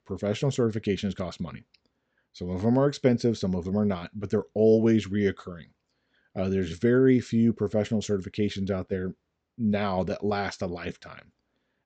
professional certifications cost money. Some of them are expensive. Some of them are not. But they're always reoccurring. Uh, there's very few professional certifications out there now that last a lifetime